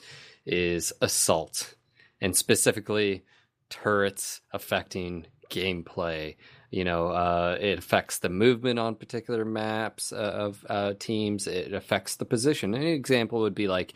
is assault and specifically turrets affecting gameplay you know uh, it affects the movement on particular maps of uh, teams it affects the position an example would be like